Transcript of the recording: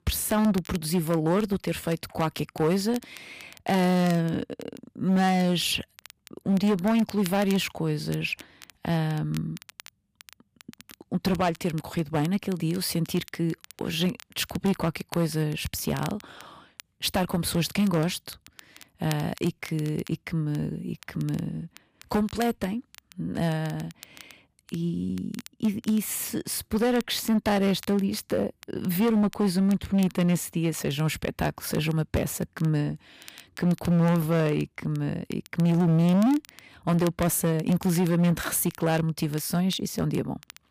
pressão do produzir valor, do ter feito qualquer coisa, uh, mas um dia bom incluir várias coisas, uh, um trabalho ter-me corrido bem naquele dia, o sentir que hoje descobri qualquer coisa especial, estar com pessoas de quem gosto uh, e que e que me e que me completem. Uh, e, e, e se, se puder acrescentar a esta lista, ver uma coisa muito bonita nesse dia, seja um espetáculo, seja uma peça que me, que me comova e que me, e que me ilumine, onde eu possa inclusivamente reciclar motivações, isso é um dia bom.